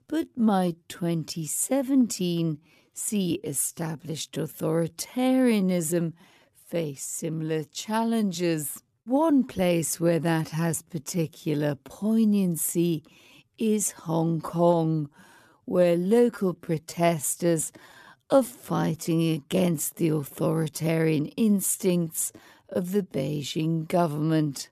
But might 2017 see established authoritarianism face similar challenges? One place where that has particular poignancy is Hong Kong, where local protesters are fighting against the authoritarian instincts of the Beijing government.